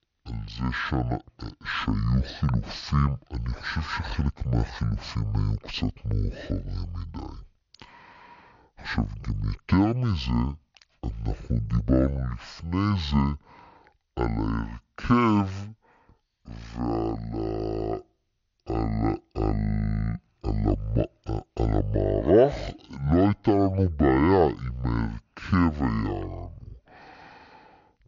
על זה שאני, שהיו חילופים, אני חושב שחלק מהחילופים היו קצת מאוחרים מדי. עכשיו, גם יותר מזה, אנחנו דיברנו לפני זה על ההרכב ועל ה, על, על, על, על המ, על המערך, לא הייתה לנו בעיה אם ההרכב היה לנו.